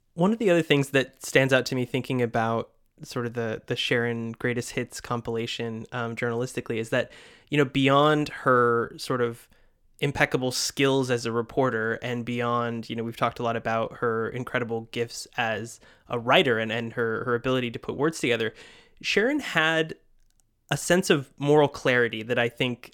one of the other things that stands out to me thinking about sort of the, the Sharon greatest hits compilation um, journalistically is that, you know, beyond her sort of impeccable skills as a reporter and beyond, you know, we've talked a lot about her incredible gifts as a writer and, and her, her ability to put words together, Sharon had a sense of moral clarity that I think,